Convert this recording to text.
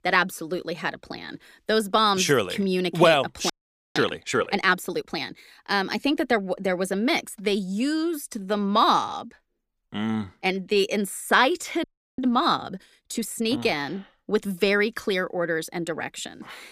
that absolutely had a plan. Those bombs communicate well. Surely, surely, an absolute plan. Um, I think that there there was a mix. They used the mob, Mm. and the incited mob, to sneak Mm. in with very clear orders and direction.